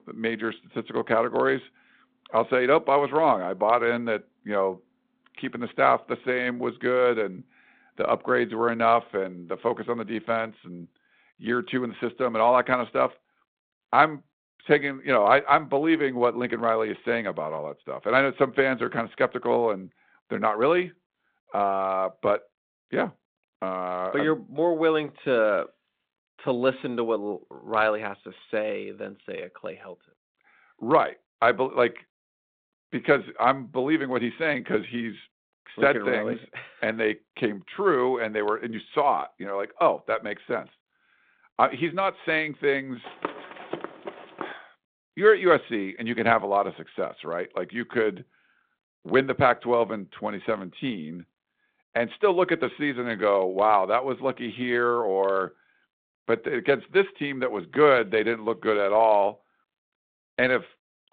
major statistical categories, I'll say, Nope, I was wrong. I bought in that you know keeping the staff the same was good, and the upgrades were enough, and the focus on the defense and year two in the system and all that kind of stuff. I'm. Taking, you know, I, I'm believing what Lincoln Riley is saying about all that stuff, and I know some fans are kind of skeptical, and they're not really, Uh, but yeah. Uh But you're I'm, more willing to to listen to what Riley has to say than say a Clay Helton, right? I be, like because I'm believing what he's saying because he's said Lincoln things really? and they came true, and they were, and you saw it, you know, like oh, that makes sense. Uh, he's not saying things you're at USC and you can have a lot of success right like you could win the Pac-12 in 2017 and still look at the season and go wow that was lucky here or but against this team that was good they didn't look good at all and if